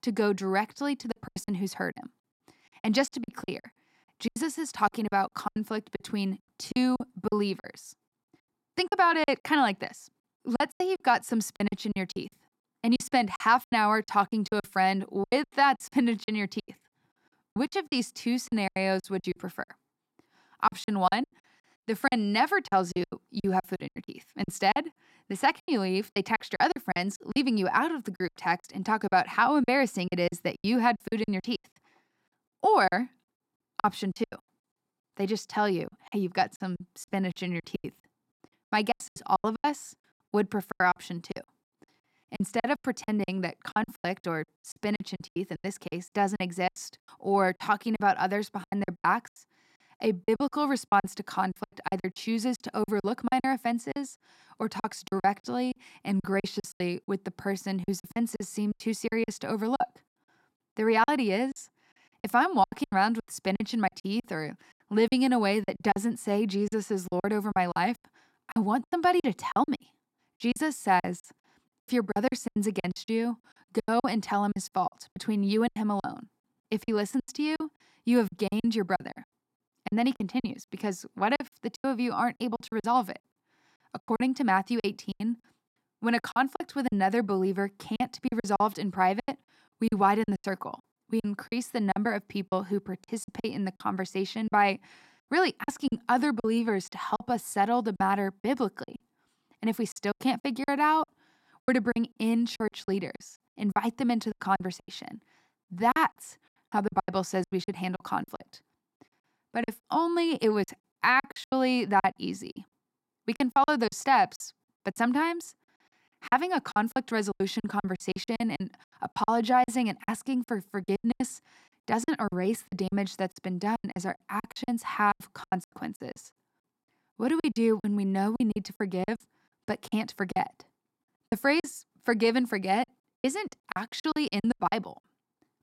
to go directly to the person who's hurt him. And just to be clear, Jesus is talking about conflict between two believers. Think about it kind of like this let's say you've got some spinach in your teeth. And you spend half an hour talking to a friend with that spinach in your teeth. Which of these two scenarios would you prefer? Option one, the friend never tells you you have food in your teeth. Instead, the second you leave, they text your other friends, leaving you out of the group text and talk about how embarrassing it is that you had food in your teeth. Or option two, they just tell you, hey, you've got some spinach in your teeth. My guess is all of us would prefer option two. Instead of pretending that conflict, or spinach and teeth in this case, doesn't exist, or talking about others behind their backs, a biblical response to conflict either chooses to overlook minor offenses or talks directly and graciously with the person whose offenses seem too serious to overlook. The reality is, if I'm walking around with spinach in my teeth or living in a way that doesn't say Jesus is Lord over my life, I want somebody to tell me. Jesus says, if your brother sins against you, go and tell him his fault between you and him alone. If he listens to you, you have gained your brother. And then he continues, because what if the two of you aren't able to resolve it? According to Matthew 18, when a conflict with another believer can't be resolved in private, we widen the circle. We increase the number of people who participate in the conversation by really asking other believers to help us settle the matter biblically. And if we still can't figure it out, were to bring in church leaders, invite them into the conversation. That's how the Bible says we should handle conflict. But if only it was actually that easy. We can follow those steps, but sometimes having a conflict resolution conversation and apologizing and asking for forgiveness doesn't erase the damage that's been done as our actions have consequences. What do we do when we know we need to forgive but can't forget? The phrase "forgive and forget" isn't actually in the Bible,